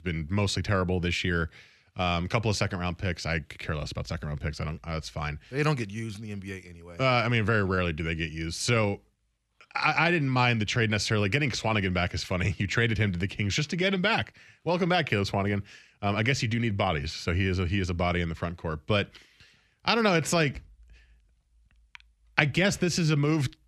been mostly terrible this year. A um, couple of second round picks, I care less about second round picks. I don't. That's fine. They don't get used in the NBA anyway. Uh, I mean, very rarely do they get used. So. I didn't mind the trade necessarily. Getting Swanigan back is funny. You traded him to the Kings just to get him back. Welcome back, Kayla Swanigan. Um, I guess you do need bodies, so he is a, he is a body in the front court. But I don't know. It's like I guess this is a move